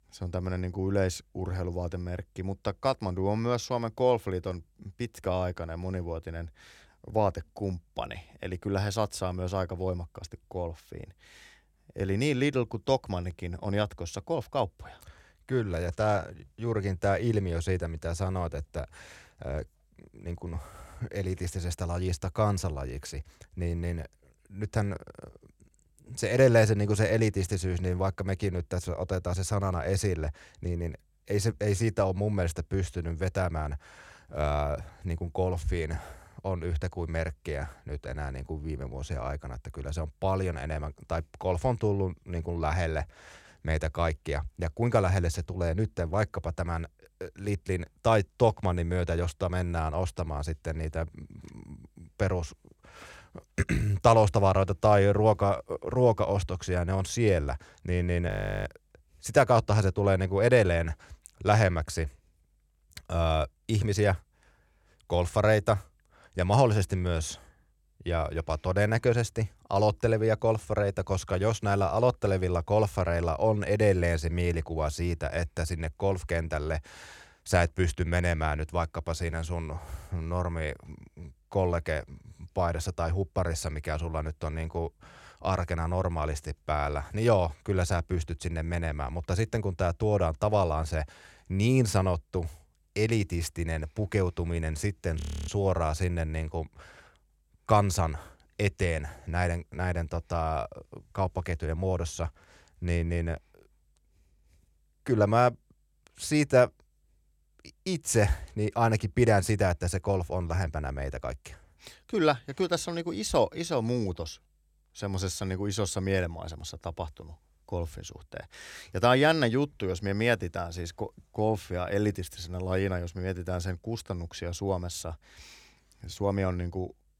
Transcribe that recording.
Se on tämmöinen niin kuin yleisurheiluvaatemerkki, mutta Katmandu on myös Suomen golfliiton pitkäaikainen monivuotinen vaatekumppani. Eli kyllä he satsaa myös aika voimakkaasti golfiin. Eli niin Lidl kuin Tokmanikin on jatkossa golfkauppoja. Kyllä, ja tämä, juurikin tämä ilmiö siitä, mitä sanoit, että äh, niin kuin, elitistisestä lajista kansanlajiksi, niin, niin nythän se edelleen niin kuin se elitistisyys, niin vaikka mekin nyt tässä otetaan se sanana esille, niin, niin ei, ei siitä ole mun mielestä pystynyt vetämään ää, niin kuin golfiin on yhtä kuin merkkiä nyt enää niin kuin viime vuosien aikana, että kyllä se on paljon enemmän, tai golf on tullut niin kuin lähelle meitä kaikkia, ja kuinka lähelle se tulee nytten, vaikkapa tämän Litlin tai Tokmanin myötä, josta mennään ostamaan sitten niitä perustaloustavaroita tai ruoka, ruokaostoksia, ne on siellä, niin, niin sitä kautta se tulee niinku edelleen lähemmäksi äh, ihmisiä, golfareita ja mahdollisesti myös ja jopa todennäköisesti aloittelevia golfareita, koska jos näillä aloittelevilla golfareilla on edelleen se mielikuva siitä, että sinne golfkentälle Sä et pysty menemään nyt vaikkapa siinä sun paidassa tai hupparissa, mikä sulla nyt on niin kuin arkena normaalisti päällä. Niin joo, kyllä sä pystyt sinne menemään. Mutta sitten kun tämä tuodaan tavallaan se niin sanottu elitistinen pukeutuminen sitten suoraan sinne niin kuin kansan eteen näiden, näiden tota kauppaketjujen muodossa, niin, niin kyllä mä siitä. Itse, niin ainakin pidän sitä, että se golf on lähempänä meitä kaikkia. Kyllä, ja kyllä tässä on niin kuin iso, iso muutos niinku isossa mielemaisemassa tapahtunut golfin suhteen. Ja tämä on jännä juttu, jos me mietitään siis golfia elitistisenä lajina, jos me mietitään sen kustannuksia Suomessa. Suomi on niin kuin